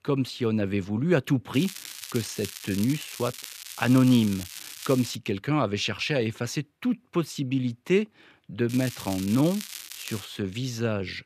comme si on avait voulu à tout prix que cette tenue soit anonyme, comme si quelqu'un avait cherché à effacer toute possibilité de mettre un nom sur ce visage